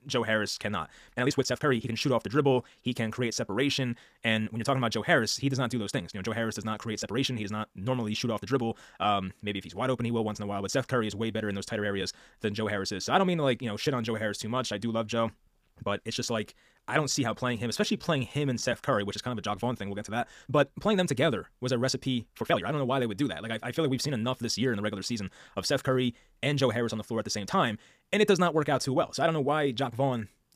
Joe Harris cannot. And at least with Seth Curry, he can shoot off the dribble, he can create separation. And when you're talking about Joe Harris, he does not do those things. You know, Joe Harris does not create separation. He does not normally shoot off the dribble. Um, maybe if he's wide open, he will once in a while. But Seth Curry is way better in those tighter areas than Joe Harris is. So I don't mean to, like, you know, shit on Joe Harris too much. I do love Joe. But it's just, like, I don't see how playing him, especially playing him and Seth Curry, which is kind of a Jock Vaughn thing. We'll get to that. But playing them together was a recipe – for failure. I don't know why they would do that. Like, I, I feel like we've seen enough this year in the regular season of Seth Curry and Joe Harris on the floor at the same time, and it does not work out too well. So, I don't know why Jock Vaughn